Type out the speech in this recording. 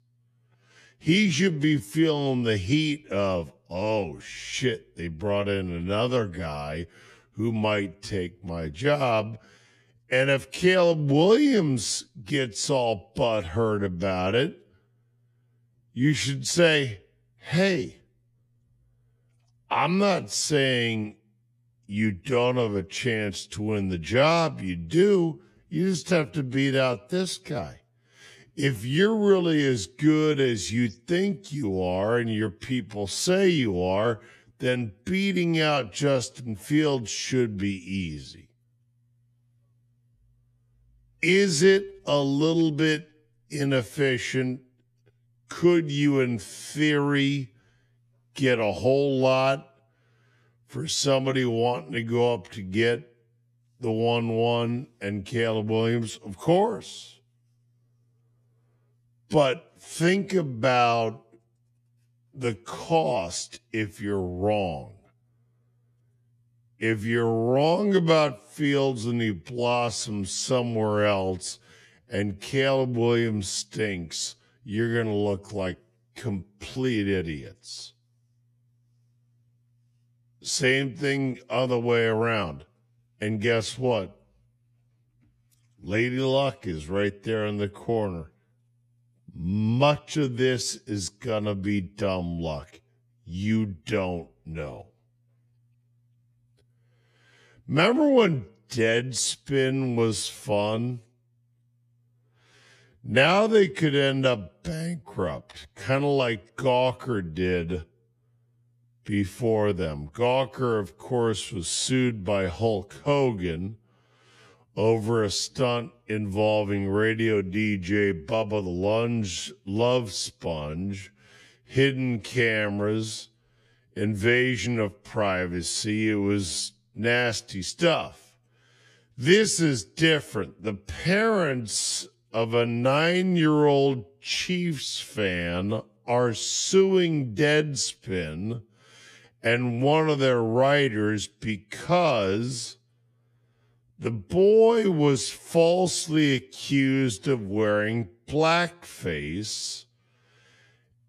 He should be feeling the heat of, oh shit, they brought in another guy who might take my job. And if Caleb Williams gets all butthurt about it, you should say, hey, I'm not saying you don't have a chance to win the job. You do. You just have to beat out this guy. If you're really as good as you think you are and your people say you are, then beating out Justin Fields should be easy. Is it a little bit inefficient? Could you, in theory, Get a whole lot for somebody wanting to go up to get the 1 1 and Caleb Williams? Of course. But think about the cost if you're wrong. If you're wrong about Fields and he blossoms somewhere else and Caleb Williams stinks, you're going to look like complete idiots. Same thing, other way around. And guess what? Lady Luck is right there in the corner. Much of this is going to be dumb luck. You don't know. Remember when Deadspin was fun? Now they could end up bankrupt, kind of like Gawker did before them. Gawker of course was sued by Hulk Hogan over a stunt involving radio DJ Bubba the Lunge, Love Sponge, hidden cameras, invasion of privacy. It was nasty stuff. This is different. The parents of a 9-year-old Chiefs fan are suing Deadspin and one of their writers because the boy was falsely accused of wearing blackface,